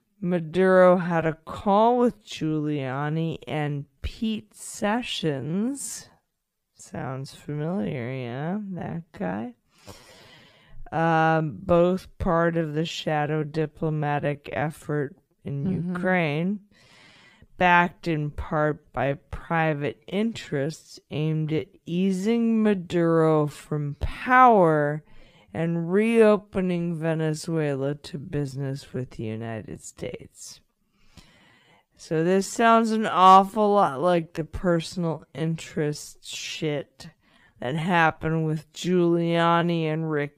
Maduro had a call with Giuliani and Pete Sessions. Sounds familiar, yeah, that guy. Uh, both part of the shadow diplomatic effort in mm-hmm. Ukraine. Backed in part by private interests aimed at easing Maduro from power and reopening Venezuela to business with the United States. So, this sounds an awful lot like the personal interest shit that happened with Giuliani and Rick